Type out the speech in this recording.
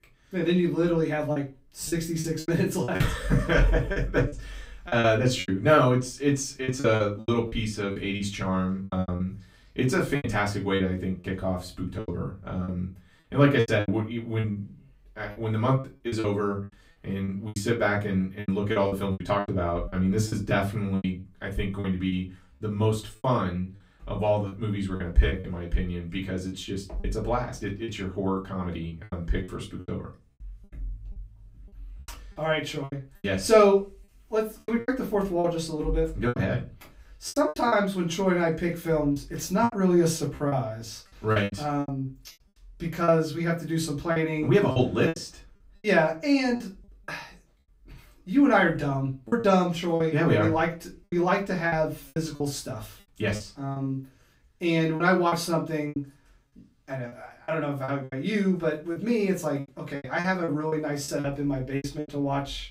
Yeah. Then you literally have like. 66 minutes left that's uh, that's true no it's it's it's a little piece of 80s charm um it's a fantastic way to I think kick off spooktober um and like I said when when the month is over and we sit back and and look at all the films we talked about I mean this is definitely I think going to be the most fun of all the movies we're gonna pick in my opinion because it's just it's a blast it, it's your horror comedy um, pick for spooktober all right, Troy. Yes. So let's. Can we break the fourth wall just a little bit? Go ahead. Sometimes when Troy and I pick films, it's not really a surprise. Right. Um, because we have to do some planning. We have a whole list. Yeah. And uh, you and I are dumb. We're dumb, Troy. Yeah, we are. We like, to, we like to have physical stuff. Yes. Um, and when I watch something, and I don't know about you, but with me, it's like okay. I have a really nice setup in my basement to watch